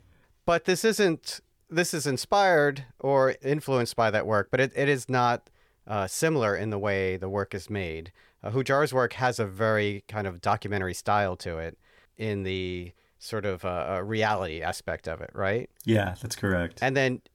But this isn't. This is inspired or influenced by that work, but it, it is not uh, similar in the way the work is made. Uh, hujar's work has a very kind of documentary style to it in the sort of uh, reality aspect of it right yeah that's correct and then